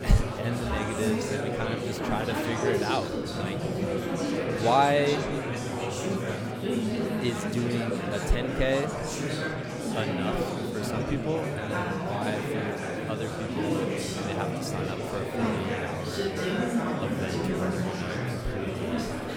and the negatives and we kind of just try to figure it out like why is doing a 10k enough for some people and then why for other people do they have to sign up for a 48 hour event where they're going to completely